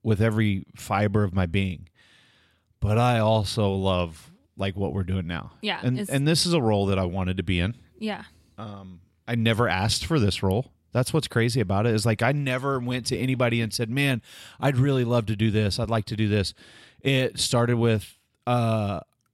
with every fiber of my being but i also love like what we're doing now yeah and, and this is a role that i wanted to be in yeah um, i never asked for this role that's what's crazy about it is like i never went to anybody and said man i'd really love to do this i'd like to do this it started with uh, a